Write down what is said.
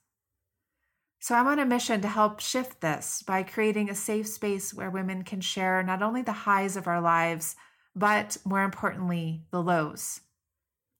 So I'm on a mission to help shift this by creating a safe space where women can share not only the highs of our lives, but more importantly, the lows.